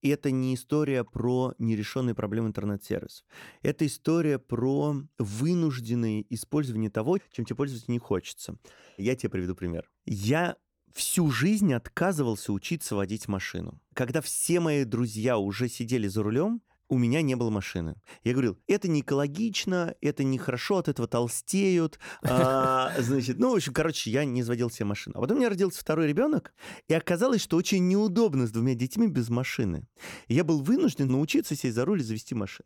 это не история про нерешенные проблемы интернет-сервис. Это история про вынужденное использование того, чем тебе пользоваться не хочется. Я тебе приведу пример. Я всю жизнь отказывался учиться водить машину, когда все мои друзья уже сидели за рулем у меня не было машины. Я говорил, это не экологично, это нехорошо, от этого толстеют. А, значит, ну, в общем, короче, я не заводил себе машину. А потом у меня родился второй ребенок, и оказалось, что очень неудобно с двумя детьми без машины. И я был вынужден научиться сесть за руль и завести